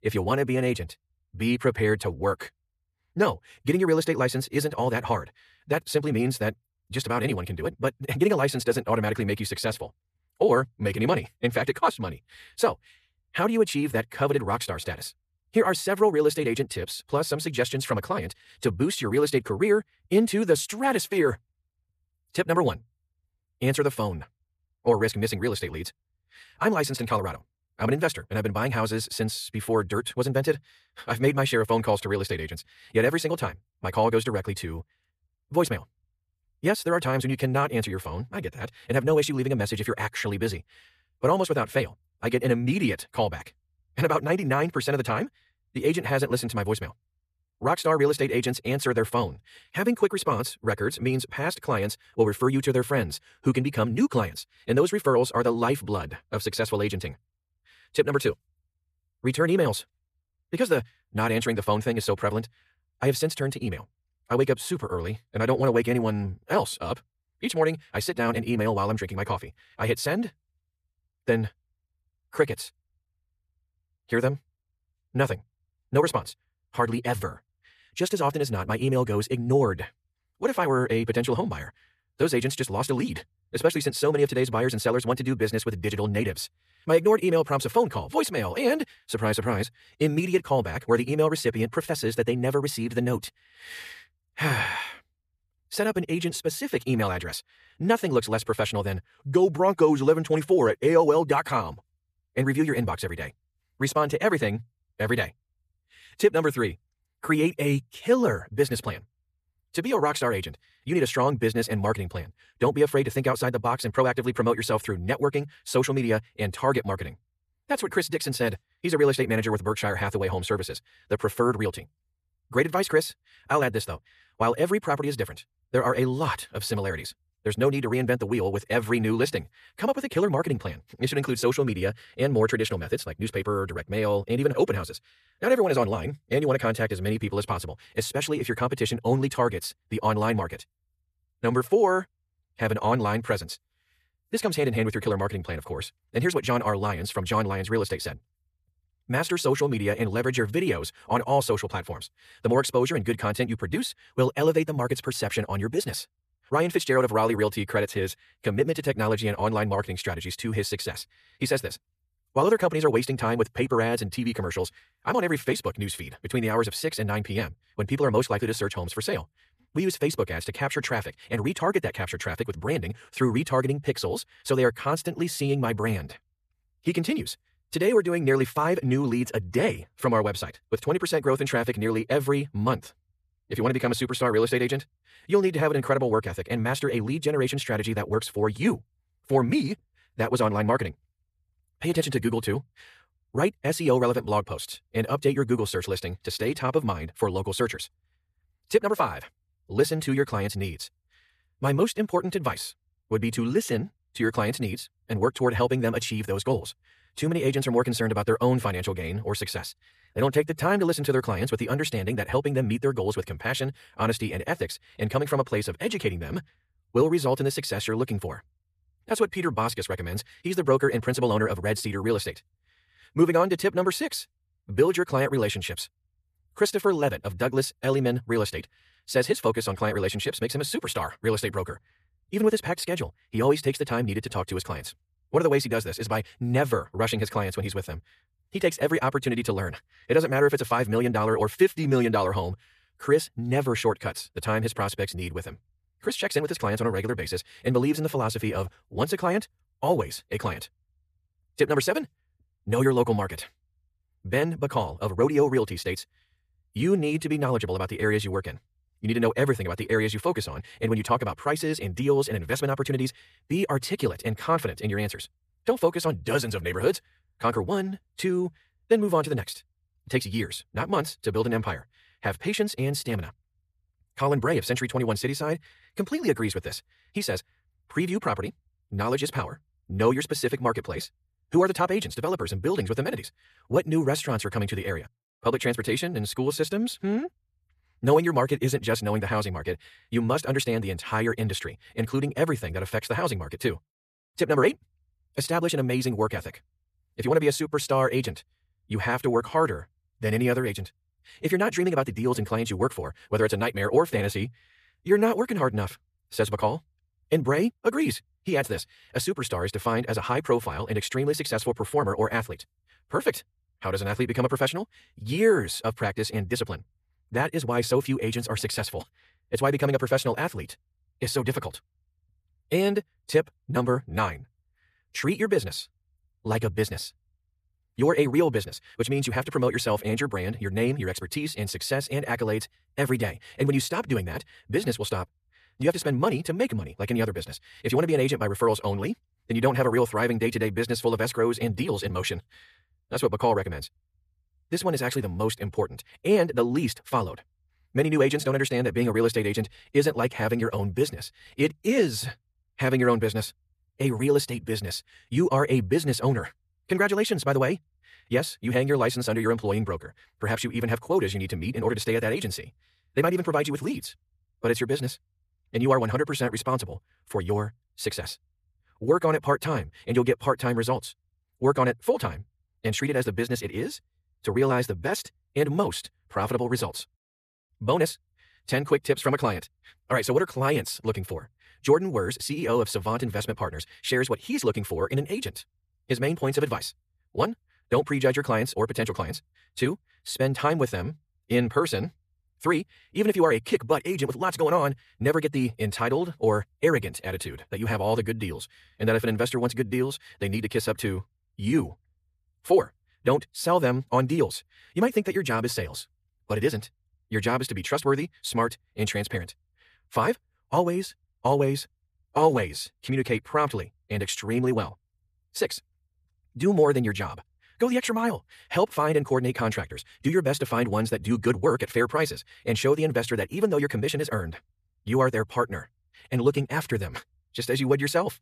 if you want to be an agent, be prepared to work. No, getting your real estate license isn't all that hard. That simply means that just about anyone can do it, but getting a license doesn't automatically make you successful or make any money. In fact, it costs money. So, how do you achieve that coveted rock star status? Here are several real estate agent tips, plus some suggestions from a client to boost your real estate career into the stratosphere. Tip number one Answer the phone or risk missing real estate leads i'm licensed in colorado i'm an investor and i've been buying houses since before dirt was invented i've made my share of phone calls to real estate agents yet every single time my call goes directly to voicemail yes there are times when you cannot answer your phone i get that and have no issue leaving a message if you're actually busy but almost without fail i get an immediate callback and about 99% of the time, the agent hasn't listened to my voicemail. Rockstar real estate agents answer their phone. Having quick response records means past clients will refer you to their friends who can become new clients. And those referrals are the lifeblood of successful agenting. Tip number two return emails. Because the not answering the phone thing is so prevalent, I have since turned to email. I wake up super early and I don't want to wake anyone else up. Each morning, I sit down and email while I'm drinking my coffee. I hit send. Then crickets. Hear them? Nothing. No response. Hardly ever. Just as often as not, my email goes ignored. What if I were a potential home buyer? Those agents just lost a lead, especially since so many of today's buyers and sellers want to do business with digital natives. My ignored email prompts a phone call, voicemail, and, surprise, surprise, immediate callback where the email recipient professes that they never received the note. Set up an agent specific email address. Nothing looks less professional than go broncos 1124 at aol.com and review your inbox every day respond to everything every day tip number three create a killer business plan to be a rockstar agent you need a strong business and marketing plan don't be afraid to think outside the box and proactively promote yourself through networking social media and target marketing that's what Chris Dixon said. He's a real estate manager with Berkshire Hathaway Home Services, the preferred realty. Great advice, Chris. I'll add this, though. While every property is different, there are a lot of similarities. There's no need to reinvent the wheel with every new listing. Come up with a killer marketing plan. It should include social media and more traditional methods like newspaper, direct mail, and even open houses. Not everyone is online. And you want to contact as many people as possible, especially if your competition only targets the online market. Number four, have an online presence. This comes hand in hand with your killer marketing plan, of course. And here's what John R. Lyons from John Lyons Real Estate said master social media and leverage your videos on all social platforms the more exposure and good content you produce will elevate the market's perception on your business ryan fitzgerald of raleigh realty credits his commitment to technology and online marketing strategies to his success he says this while other companies are wasting time with paper ads and tv commercials i'm on every facebook newsfeed between the hours of 6 and 9 p.m when people are most likely to search homes for sale we use facebook ads to capture traffic and retarget that captured traffic with branding through retargeting pixels so they are constantly seeing my brand he continues today we're doing nearly 5 new leads a day from our website with 20% growth in traffic nearly every month if you want to become a superstar real estate agent You'll need to have an incredible work ethic and master a lead generation strategy that works for you. For me, that was online marketing. Pay attention to Google, too. Write SEO relevant blog posts and update your Google search listing to stay top of mind for local searchers. Tip number five listen to your clients' needs. My most important advice would be to listen to your client's needs and work toward helping them achieve those goals. Too many agents are more concerned about their own financial gain or success. They don't take the time to listen to their clients with the understanding that helping them meet their goals with compassion, honesty, and ethics and coming from a place of educating them will result in the success you're looking for. That's what Peter Boskus recommends. He's the broker and principal owner of Red Cedar Real Estate moving on to tip number six build your client relationships christopher levitt of douglas elliman real estate says his focus on client relationships makes him a superstar real estate broker even with his packed schedule he always takes the time needed to talk to his clients one of the ways he does this is by never rushing his clients when he's with them he takes every opportunity to learn it doesn't matter if it's a $5 million or $50 million home. Chris never shortcuts the time his prospects need with him. Chris checks in with his clients on a regular basis and believes in the philosophy of once a client, always a client. Tip number seven know your local market. Ben Bacall of Rodeo Realty states You need to be knowledgeable about the areas you work in. You need to know everything about the areas you focus on, and when you talk about prices and deals and investment opportunities, be articulate and confident in your answers. Don't focus on dozens of neighborhoods. Conquer one, two, then move on to the next. It takes years, not months, to build an empire. Have patience and stamina. Colin Bray of Century 21 Cityside completely agrees with this. He says, Preview property. Knowledge is power. Know your specific marketplace. Who are the top agents, developers, and buildings with amenities? What new restaurants are coming to the area? Public transportation and school systems? Hmm? Knowing your market isn't just knowing the housing market. You must understand the entire industry, including everything that affects the housing market, too. Tip number eight Establish an amazing work ethic. If you want to be a superstar agent, you have to work harder than any other agent. If you're not dreaming about the deals and clients you work for, whether it's a nightmare or fantasy, you're not working hard enough, says Bacall. And Bray agrees. He adds this A superstar is defined as a high profile and extremely successful performer or athlete. Perfect. How does an athlete become a professional? Years of practice and discipline. That is why so few agents are successful. It's why becoming a professional athlete is so difficult. And tip number nine treat your business like a business. You're a real business, which means you have to promote yourself and your brand, your name, your expertise, and success and accolades. Every day. And when you stop doing that, business will stop. You have to spend money to make money like any other business. If you want to be an agent by referrals only, then you don't have a real thriving day to day business full of escrows and deals in motion. That's what Bacall recommends. This one is actually the most important and the least followed. Many new agents don't understand that being a real estate agent isn't like having your own business. It is having your own business. A real estate business. You are a business owner. Congratulations, by the way. Yes, you hang your license under your employing broker. Perhaps you even have quotas you need to meet in order to stay at that agency. They might even provide you with leads. But it's your business. And you are 100% responsible for your success. Work on it part time and you'll get part time results. Work on it full time and treat it as the business it is to realize the best and most profitable results. Bonus 10 quick tips from a client. All right, so what are clients looking for? Jordan Wurz, CEO of Savant Investment Partners, shares what he's looking for in an agent. His main points of advice 1. Don't prejudge your clients or potential clients. 2. Spend time with them in person. 3. Even if you are a kick butt agent with lots going on, never get the entitled or arrogant attitude that you have all the good deals. And that if an investor wants good deals, they need to kiss up to you. Four, don't sell them on deals. You might think that your job is sales, but it isn't. Your job is to be trustworthy, smart, and transparent. Five, always, always, always communicate promptly and extremely well. Six, do more than your job. Go the extra mile. Help find and coordinate contractors. Do your best to find ones that do good work at fair prices and show the investor that even though your commission is earned, you are their partner and looking after them just as you would yourself.